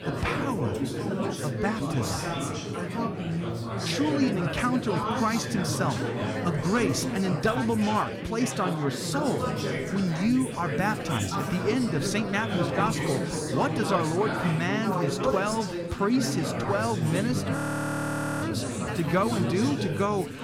the power of baptism, truly an encounter with Christ Himself, a grace, an indelible mark placed on your soul when you are baptized. At the end of St. Matthew's Gospel, what does our Lord command His twelve priests, His twelve ministers to go and do? To go